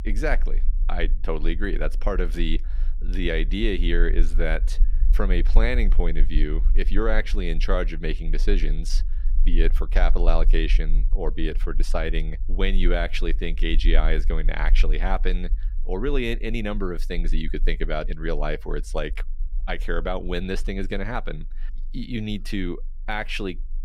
Exactly. I totally agree. That's part of the the idea here is that from a planning point of view, if you're actually in charge of making decisions, be it for capital allocation or be it for deciding when you actually think AGI is going to actually happen, or really any number of things that you could think about in real life where it's like, I care about when this thing is gonna happen. You need to actually